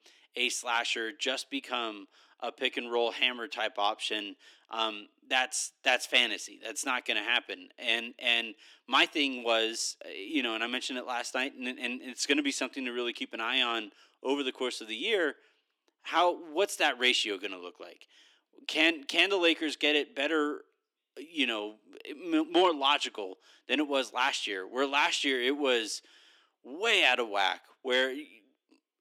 a slasher just become a pick and roll hammer type option um, that's that's fantasy that's not going to happen and and my thing was you know and i mentioned it last night and, and it's going to be something to really keep an eye on over the course of the year how what's that ratio going to look like can, can the Lakers get it better, you know, more logical than it was last year? Where last year it was way out of whack, where